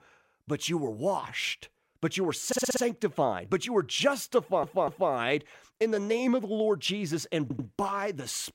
but you were washed, but you were sanctified, but you were justified in the name of the Lord Jesus and by the